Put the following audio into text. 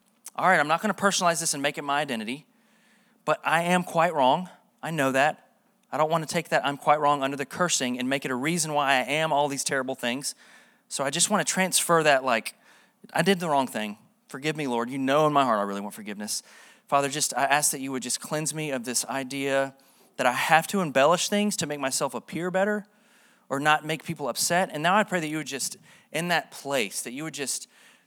all right i'm not going to personalize this and make it my identity but i am quite wrong i know that i don't want to take that i'm quite wrong under the cursing and make it a reason why i am all these terrible things so i just want to transfer that like i did the wrong thing forgive me lord you know in my heart i really want forgiveness father just i ask that you would just cleanse me of this idea that i have to embellish things to make myself appear better or not make people upset and now i pray that you would just in that place that you would just